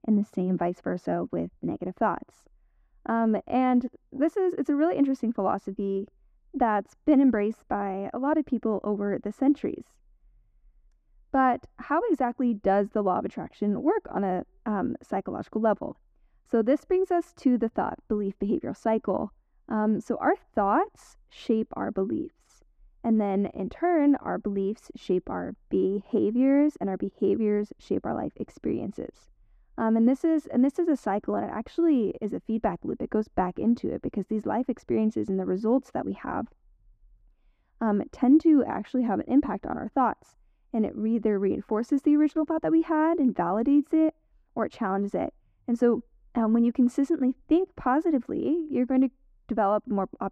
and the same vice versa with negative thoughts. Um, and this is, it's a really interesting philosophy that's been embraced by a lot of people over the centuries. But how exactly does the law of attraction work on a um, psychological level? So, this brings us to the thought belief behavioral cycle. Um, so, our thoughts shape our beliefs. And then, in turn, our beliefs shape our behaviors, and our behaviors shape our life experiences. Um, and this is and this is a cycle, and it actually is a feedback loop. It goes back into it because these life experiences and the results that we have um, tend to actually have an impact on our thoughts. And it either reinforces the original thought that we had and validates it, or it challenges it. And so, um, when you consistently think positively, you're going to develop more